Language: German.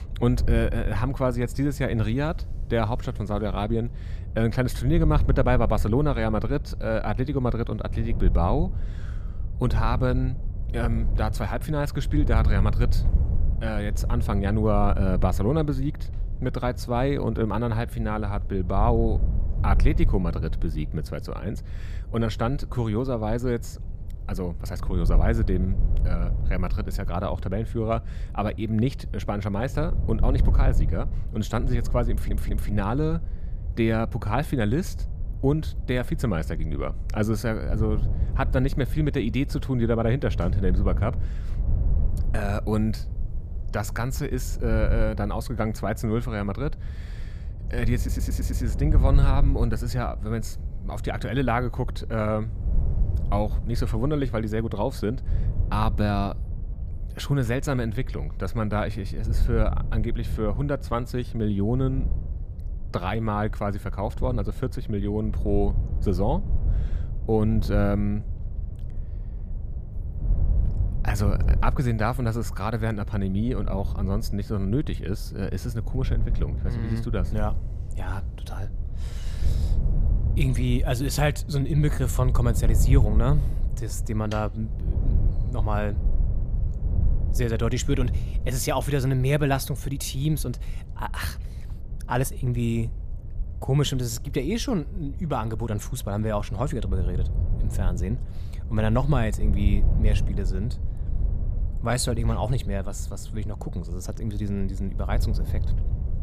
und äh, haben quasi jetzt dieses Jahr in Riad, der Hauptstadt von Saudi-Arabien, ein kleines Turnier gemacht, mit dabei war Barcelona, Real Madrid, äh, Atletico Madrid und Athletic Bilbao. Und haben ähm, da zwei Halbfinals gespielt. Da hat Real Madrid äh, jetzt Anfang Januar äh, Barcelona besiegt mit 3-2. Und im anderen Halbfinale hat Bilbao Atletico Madrid besiegt mit 2-1. Und dann stand kurioserweise jetzt, also was heißt kurioserweise, dem äh, Real Madrid ist ja gerade auch Tabellenführer, aber eben nicht spanischer Meister und auch nicht Pokalsieger. Und standen sich jetzt quasi im Finale der Pokalfinalist. Und der Vizemeister gegenüber. Also es ist ja, also hat dann nicht mehr viel mit der Idee zu tun, die da mal dahinter stand, in dem Supercup. Äh, und das Ganze ist äh, dann ausgegangen, 2-0 für Real Madrid, äh, die jetzt dieses Ding gewonnen haben. Und das ist ja, wenn man jetzt auf die aktuelle Lage guckt, äh, auch nicht so verwunderlich, weil die sehr gut drauf sind. Aber schon eine seltsame Entwicklung, dass man da, ich, ich, es ist für angeblich für 120 Millionen dreimal quasi verkauft worden, also 40 Millionen pro Saison und ähm, also abgesehen davon, dass es gerade während einer Pandemie und auch ansonsten nicht so nötig ist, ist es eine komische Entwicklung. Ich weiß nicht, mmh. wie siehst du das? Ja, ja, total. Irgendwie, also ist halt so ein Inbegriff von Kommerzialisierung, ne, das, den man da b- nochmal sehr, sehr deutlich spürt. Und es ist ja auch wieder so eine Mehrbelastung für die Teams und ach, alles irgendwie. Komisch und das ist, es gibt ja eh schon ein Überangebot an Fußball, haben wir ja auch schon häufiger darüber geredet im Fernsehen. Und wenn dann nochmal jetzt irgendwie mehr Spiele sind, weißt du halt irgendwann auch nicht mehr, was, was will ich noch gucken. Also das hat irgendwie so diesen, diesen Überreizungseffekt.